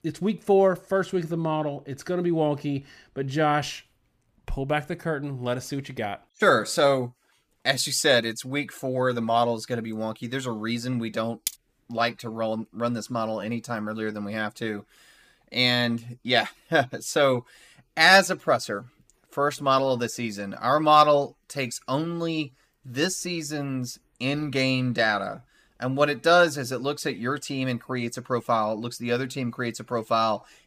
it's week four first week of the model it's going to be wonky but josh pull back the curtain let us see what you got sure so as you said it's week four the model is going to be wonky there's a reason we don't like to run run this model anytime earlier than we have to and yeah so as a presser first model of the season our model takes only this season's in-game data and what it does is it looks at your team and creates a profile it looks at the other team and creates a profile